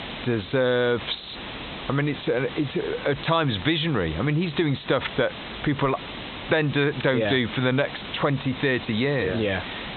deserves i mean it's uh, it's at times visionary i mean he's doing stuff that people then d- don't yeah. do for the next 20 30 years